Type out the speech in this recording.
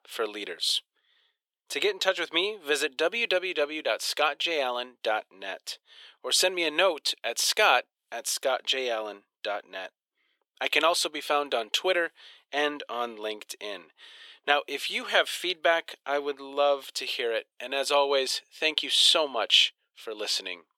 for Leaders. To get in touch with me, visit www.scottjallen.net or send me a note at scott at scottjallen.net. I can also be found on Twitter and on LinkedIn. Now, if you have feedback, I would love to hear it. And as always, thank you so much for listening